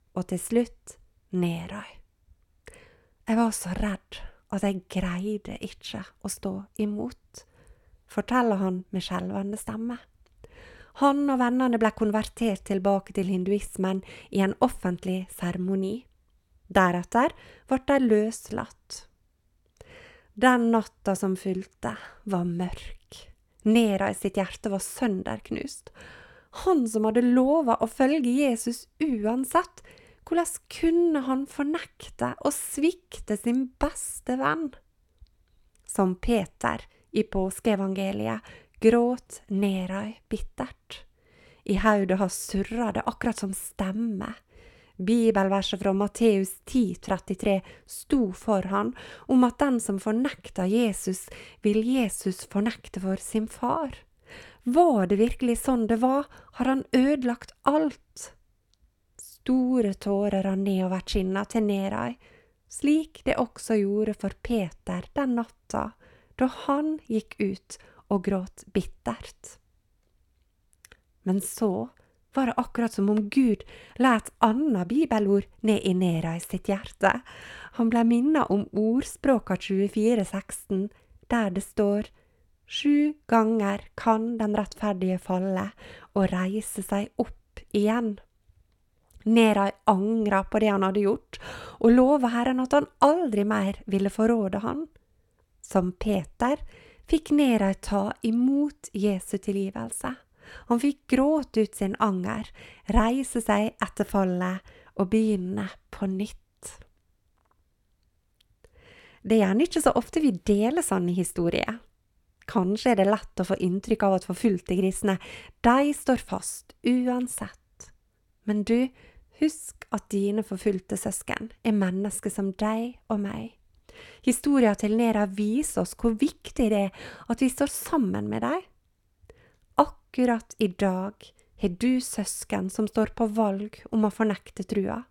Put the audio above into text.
og til slutt Nerai. Jeg var så redd at jeg greide ikke å stå imot, forteller han med skjelvende stemme. Han og vennene ble konvertert tilbake til hinduismen i en offentlig seremoni. Deretter ble de løslatt. Den natta som fulgte, var mørk. Nerai sitt hjerte var sønderknust. Han som hadde lova å følge Jesus uansett, hvordan kunne han fornekte og svikte sin beste venn? Som Peter i påskeevangeliet, gråt Nerai bittert. I hodet hans surra det akkurat som stemmer. Bibelverset fra Matteus 10, 33 sto for han om at den som fornekta Jesus, vil Jesus fornekte for sin far. Var det virkelig sånn det var, har han ødelagt alt. Store tårer ran ned over til Nerai, slik det også gjorde for Peter den natta, da han gikk ut og gråt bittert. Men så var det akkurat som om Gud la et annet bibelord ned i Nerai sitt hjerte? Han ble minnet om ordspråka 24.16, der det står … Sju ganger kan den rettferdige falle og reise seg opp igjen. Nerai angret på det han hadde gjort, og lovet Herren at han aldri mer ville forråde ham. Som Peter fikk Nerai ta imot Jesu tilgivelse. Han fikk gråt ut sin anger, reise seg etter fallet og begynne på nytt. Det gjør han ikke så ofte vi deler sånne historier. Kanskje er det lett å få inntrykk av at forfulgte grisene, de står fast uansett. Men du, husk at dine forfulgte søsken er mennesker som deg og meg. Historia til Nera viser oss hvor viktig det er at vi står sammen med dem. Akkurat i dag har du søsken som står på valg om å fornekte trua.